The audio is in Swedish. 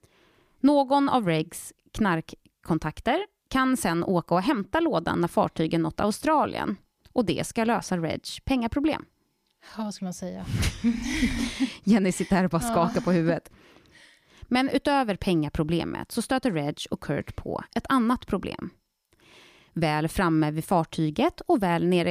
Någon av Regs knarkkontakter kan sen åka och hämta lådan när fartygen nått Australien. Och Det ska lösa Redges pengaproblem. Ja, vad ska man säga? Jenny sitter här och bara skakar ja. på huvudet. Men utöver pengaproblemet så stöter Redge och Kurt på ett annat problem. Väl framme vid fartyget och väl